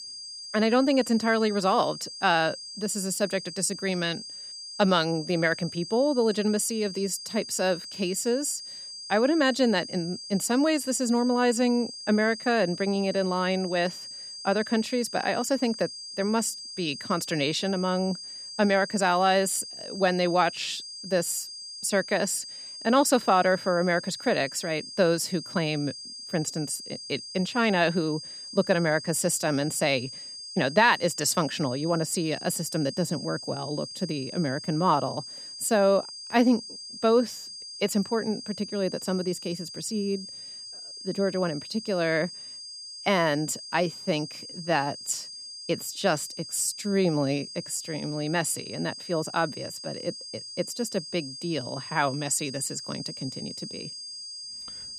And I don't think it's entirely resolved. Uh, this is a subject of disagreement among the American people, the legitimacy of these types of cases. I would imagine that in, in some ways this is normalizing America and bringing it in line with other countries. But I also think that there must be consternation among America's allies when they watch this circus, and also fodder for America's critics, right? Those who claim, for instance, in China, who look at America's system and say, you know that is dysfunctional you want to see a system that doesn't work well look to the american model so i think both it's important particularly that some of these cases proceed the georgia one in particular and i think that it's just extremely extremely messy and that feels obvious but it, it it's just a big deal how messy this is going to continue to be